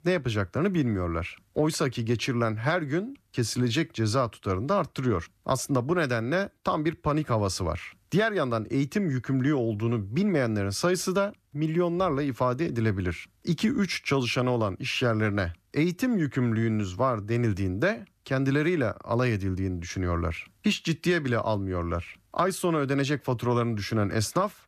ne yapacaklarını bilmiyorlar. Oysa geçirilen her gün kesilecek ceza tutarında da arttırıyor. Aslında bu nedenle tam bir panik havası var. Diğer yandan eğitim yükümlülüğü olduğunu bilmeyenlerin sayısı da milyonlarla ifade edilebilir. 2-3 çalışanı olan iş yerlerine eğitim yükümlülüğünüz var denildiğinde kendileriyle alay edildiğini düşünüyorlar. Hiç ciddiye bile almıyorlar. Ay sonu ödenecek faturalarını düşünen esnaf